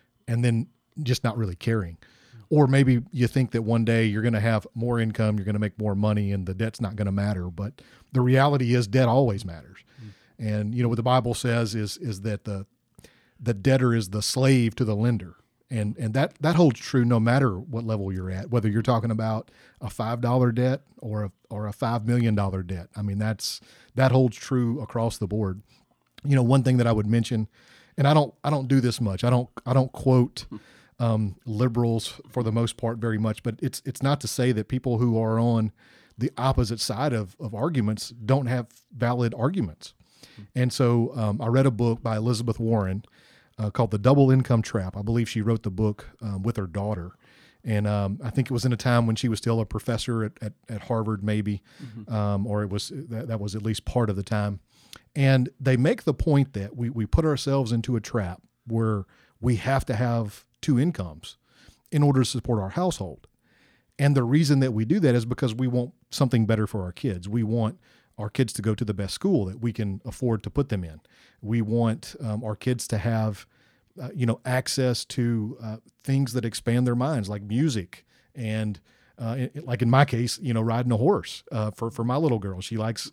and then just not really caring mm-hmm. or maybe you think that one day you're going to have more income you're going to make more money and the debt's not going to matter but the reality is debt always matters mm-hmm. and you know what the bible says is is that the the debtor is the slave to the lender and and that that holds true no matter what level you're at whether you're talking about a $5 debt or a or a $5 million debt i mean that's that holds true across the board you know one thing that i would mention and i don't i don't do this much i don't i don't quote Um, liberals, for the most part, very much, but it's it's not to say that people who are on the opposite side of, of arguments don't have valid arguments. And so um, I read a book by Elizabeth Warren uh, called The Double Income Trap. I believe she wrote the book um, with her daughter, and um, I think it was in a time when she was still a professor at, at, at Harvard, maybe, mm-hmm. um, or it was that, that was at least part of the time. And they make the point that we we put ourselves into a trap where we have to have Two incomes, in order to support our household, and the reason that we do that is because we want something better for our kids. We want our kids to go to the best school that we can afford to put them in. We want um, our kids to have, uh, you know, access to uh, things that expand their minds, like music and, uh, in, like in my case, you know, riding a horse uh, for for my little girl. She likes